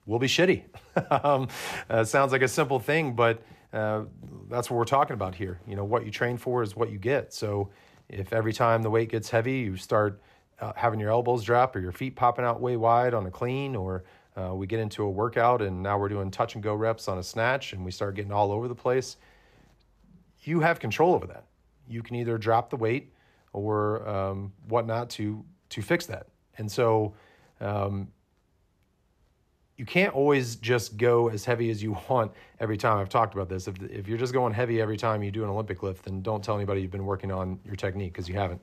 will be shitty. um, uh, sounds like a simple thing, but uh, that's what we're talking about here. You know, what you train for is what you get. So, if every time the weight gets heavy, you start uh, having your elbows drop or your feet popping out way wide on a clean or uh, we get into a workout, and now we're doing touch and go reps on a snatch, and we start getting all over the place. You have control over that. You can either drop the weight or um, whatnot to to fix that. And so, um, you can't always just go as heavy as you want every time. I've talked about this. If if you're just going heavy every time you do an Olympic lift, then don't tell anybody you've been working on your technique because you haven't.